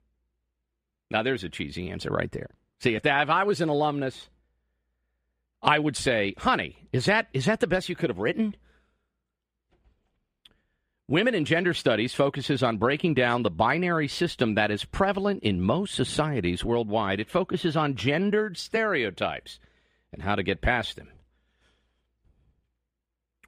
Now there's a cheesy answer right there. See if, that, if I was an alumnus, I would say, "Honey, is that is that the best you could have written?" Women and Gender Studies focuses on breaking down the binary system that is prevalent in most societies worldwide. It focuses on gendered stereotypes and how to get past them.